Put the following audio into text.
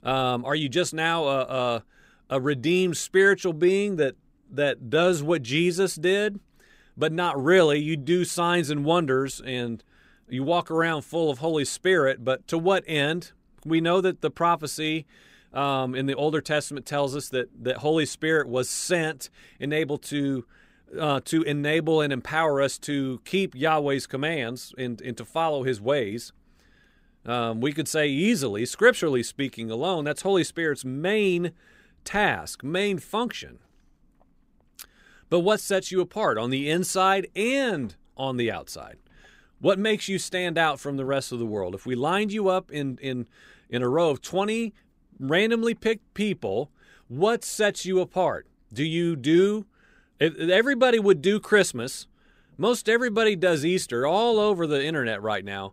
Um, are you just now a, a, a redeemed spiritual being that that does what Jesus did, but not really? You do signs and wonders and. You walk around full of Holy Spirit, but to what end? We know that the prophecy um, in the Older Testament tells us that, that Holy Spirit was sent and able to, uh, to enable and empower us to keep Yahweh's commands and, and to follow His ways. Um, we could say easily, scripturally speaking alone, that's Holy Spirit's main task, main function. But what sets you apart on the inside and on the outside? What makes you stand out from the rest of the world? If we lined you up in, in in a row of twenty randomly picked people, what sets you apart? Do you do? Everybody would do Christmas. Most everybody does Easter all over the internet right now.